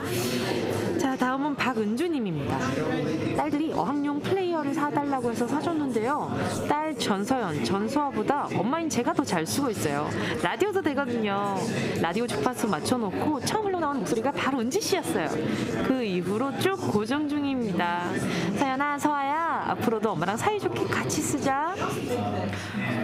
자, 다음은 박은주님입니다. 딸들이 어학용 플레이어를 사달라고 해서 사줬는데요. 딸 전서연, 전서아보다 엄마인 제가 더잘 쓰고 있어요. 라디오도 되거든요. 라디오 주파수 맞춰놓고 처음 흘러나온 목소리가 바로 은지씨였어요. 그 이후로 쭉 고정 중입니다. 서연아, 서아야, 앞으로도 엄마랑 사이좋게 같이 쓰자.